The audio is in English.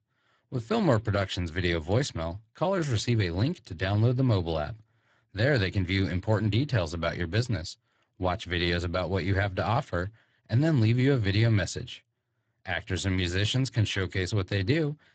With Fillmore Productions Video Voicemail, callers receive a link to download the mobile app. There they can view important details about your business, watch videos about what you have to offer, and then leave you a video message. Actors and musicians can showcase what they do,